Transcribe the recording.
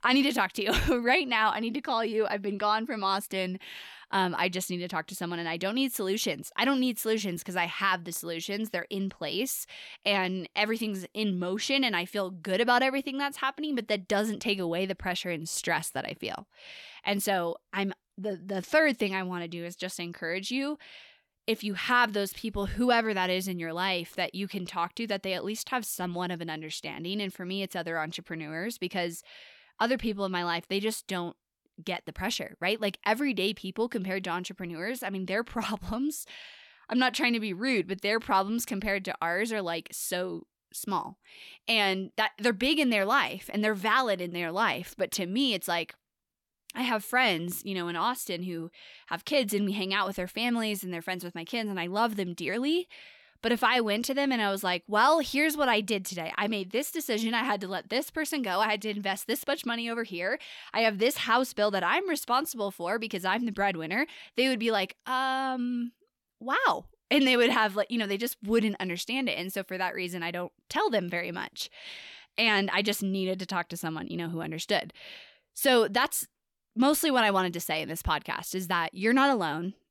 I need to talk to you right now. I need to call you. I've been gone from Austin. Um, I just need to talk to someone and I don't need solutions. I don't need solutions because I have the solutions. They're in place and everything's in motion and I feel good about everything that's happening, but that doesn't take away the pressure and stress that I feel. And so I'm the the third thing I want to do is just encourage you. If you have those people, whoever that is in your life that you can talk to, that they at least have somewhat of an understanding. And for me, it's other entrepreneurs because other people in my life, they just don't get the pressure, right? Like everyday people compared to entrepreneurs, I mean, their problems, I'm not trying to be rude, but their problems compared to ours are like so small and that they're big in their life and they're valid in their life. But to me, it's like, i have friends you know in austin who have kids and we hang out with their families and they're friends with my kids and i love them dearly but if i went to them and i was like well here's what i did today i made this decision i had to let this person go i had to invest this much money over here i have this house bill that i'm responsible for because i'm the breadwinner they would be like um wow and they would have like you know they just wouldn't understand it and so for that reason i don't tell them very much and i just needed to talk to someone you know who understood so that's Mostly what I wanted to say in this podcast is that you're not alone.